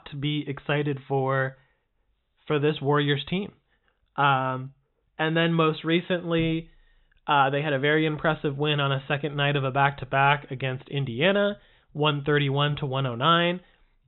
to be excited for for this Warriors team. Um, and then most recently, uh, they had a very impressive win on a second night of a back-to-back against Indiana, one thirty-one to one oh nine.